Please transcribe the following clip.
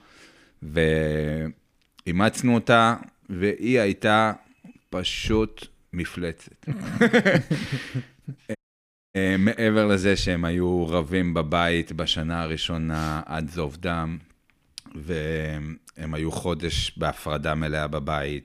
ואימצנו אותה, והיא הייתה פשוט מפלצת. מעבר לזה שהם היו רבים בבית בשנה הראשונה, עד זוב דם. והם היו חודש בהפרדה מלאה